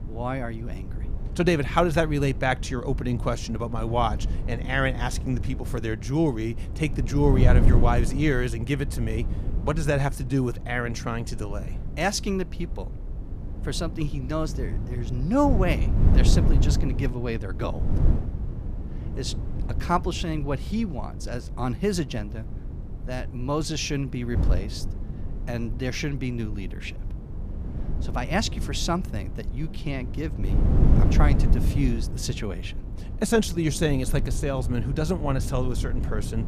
why are you angry? So, David, how does that relate back to your opening question about my watch and Aaron asking the people for their jewelry? Take the jewelry out of your wife's ears and give it to me. What does that have to do with Aaron trying to delay? Asking the people. For something he knows there there's no way they're simply just gonna give away their gold. It's accomplishing what he wants as on his agenda that Moses shouldn't be replaced and there shouldn't be new leadership. So if I ask you for something that you can't give me, I'm trying to defuse the situation. Essentially you're saying it's like a salesman who doesn't want to sell to a certain person,